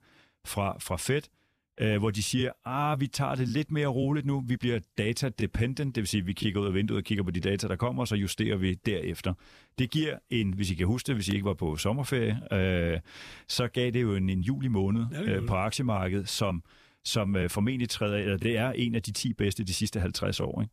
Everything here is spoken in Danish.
Fra, fra Fed, øh, hvor de siger, vi tager det lidt mere roligt nu, vi bliver data dependent, det vil sige, at vi kigger ud af vinduet og kigger på de data, der kommer, og så justerer vi derefter. Det giver en, hvis I kan huske det, hvis I ikke var på sommerferie, øh, så gav det jo en, en juli måned øh, på aktiemarkedet, som, som øh, formentlig træder eller det er en af de 10 bedste de sidste 50 år.